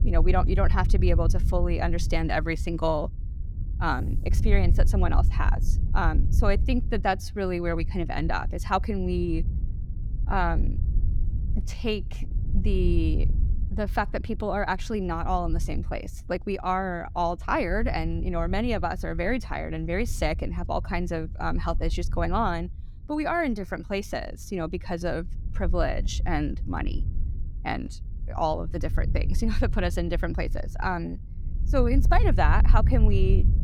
we don't, you don't have to be able to fully understand every single um experience that someone else has um so i think that that's really where we kind of end up is how can we um take the the fact that people are actually not all in the same place like we are all tired and you know or many of us are very tired and very sick and have all kinds of um, health issues going on but we are in different places you know because of privilege and money and all of the different things you know that put us in different places um so in spite of that how can we